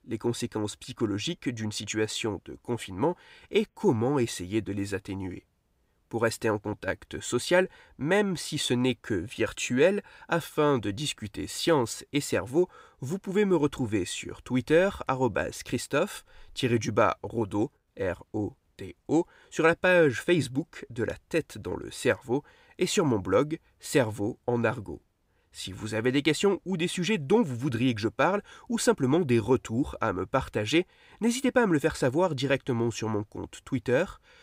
les conséquences psychologiques d'une situation de confinement et comment essayer de les atténuer. Pour rester en contact social, même si ce n'est que virtuel, afin de discuter science et cerveau, vous pouvez me retrouver sur Twitter, Christophe, tiré du bas RODO, sur la page Facebook de la tête dans le cerveau et sur mon blog Cerveau en argot. Si vous avez des questions ou des sujets dont vous voudriez que je parle, ou simplement des retours à me partager, n'hésitez pas à me le faire savoir directement sur mon compte Twitter,